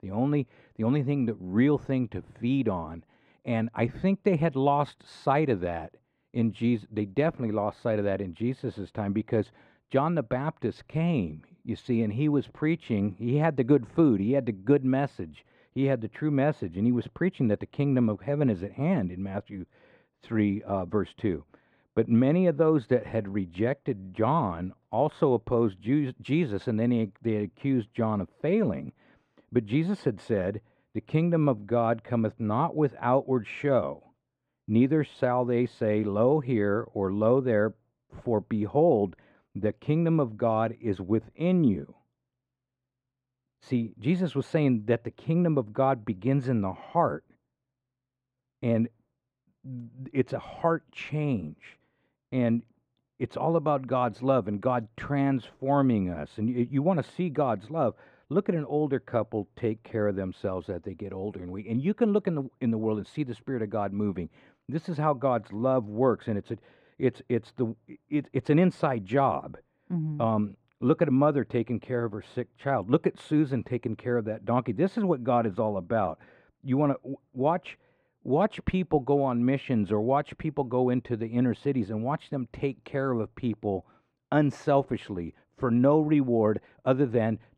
only the only thing the real thing to feed on and i think they had lost sight of that in jesus they definitely lost sight of that in jesus' time because john the baptist came you see and he was preaching he had the good food he had the good message he had the true message and he was preaching that the kingdom of heaven is at hand in matthew 3 uh, verse 2 but many of those that had rejected john also opposed jesus and then they accused john of failing but jesus had said the kingdom of god cometh not with outward show neither shall they say lo here or lo there for behold the kingdom of god is within you see jesus was saying that the kingdom of god begins in the heart and it's a heart change and it's all about God's love and God transforming us. And you, you want to see God's love? Look at an older couple take care of themselves as they get older. And we and you can look in the in the world and see the spirit of God moving. This is how God's love works, and it's a, it's it's the it's it's an inside job. Mm-hmm. Um, look at a mother taking care of her sick child. Look at Susan taking care of that donkey. This is what God is all about. You want to w- watch. Watch people go on missions or watch people go into the inner cities and watch them take care of people unselfishly for no reward other than